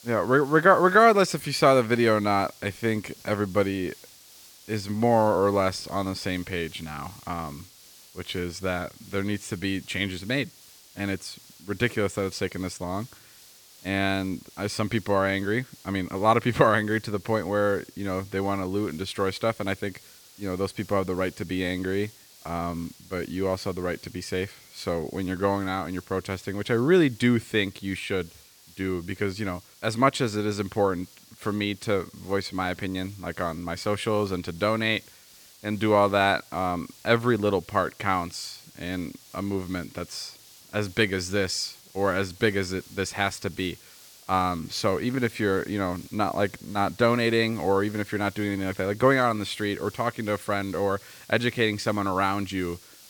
you know, regardless if you saw the video or not, I think everybody is more or less on the same page now, um, which is that there needs to be changes made. And it's ridiculous that it's taken this long. And as some people are angry. I mean, a lot of people are angry to the point where, you know, they want to loot and destroy stuff. And I think, you know, those people have the right to be angry. Um, but you also have the right to be safe. So when you're going out and you're protesting, which I really do think you should do, because you know as much as it is important for me to voice my opinion, like on my socials and to donate and do all that, um, every little part counts in a movement that's as big as this or as big as it. This has to be. Um, so even if you're you know not like not donating or even if you're not doing anything like that like going out on the street or talking to a friend or educating someone around you